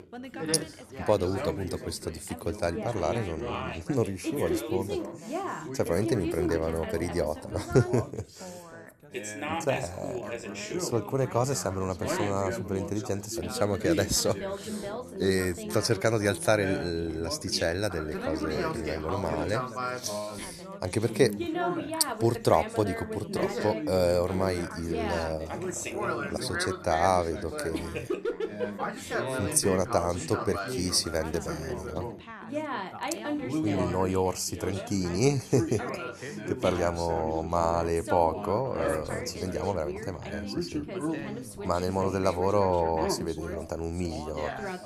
un po' ho dovuto appunto a questa difficoltà di parlare, non, non riuscivo a risponderti. Cioè, probabilmente mi prendevano per idiota, no? cioè, su alcune cose sembra una persona super intelligente, diciamo che adesso... E sto cercando di alzare l'asticella delle cose che mi vengono male, anche perché purtroppo, dico purtroppo, eh, ormai il, la società vedo che funziona tanto per chi si vende bene. No? Quindi, noi orsi trentini che parliamo male e poco, eh, ci vendiamo veramente male, sì, sì. ma nel mondo del lavoro si vede lontano un miglio.